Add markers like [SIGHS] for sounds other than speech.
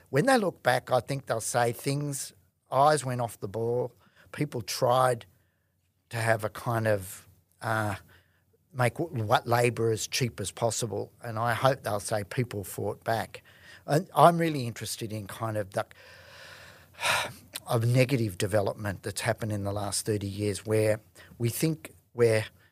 when they look back, I think they'll say things, eyes went off the ball, people tried to have a kind of uh, make w- what labour as cheap as possible, and I hope they'll say people fought back. And I'm really interested in kind of the [SIGHS] ..of negative development that's happened in the last 30 years where we think we're,